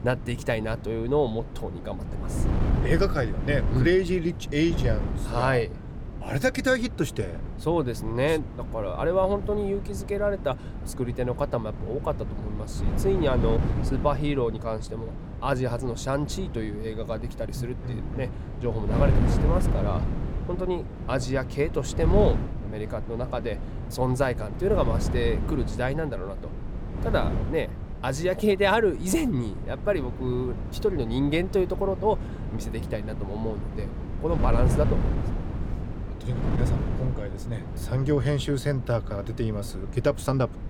なっていきたいなというのをモットーに頑張ってます映画界ではね「クレイジー・リッチ・エイジアンズ」い。あれだけ大ヒットしてそうですねだからあれは本当に勇気づけられた作り手の方もやっぱ多かったと思いますしついにあのスーパーヒーローに関してもアジア初のシャンチーという映画ができたりするっていうね、うんうんうん、情報も流れたりしてますから本当にアジア系としてもアメリカの中で存在感というのが増してくる時代なんだろうなとただねアジア系である以前にやっぱり僕一人の人間というところと見せていきたいなとも思うのでこのバランスだと思います。まあ、とにかく皆さん今回ですね産業編集センターから出ています「ゲタップスタンダップ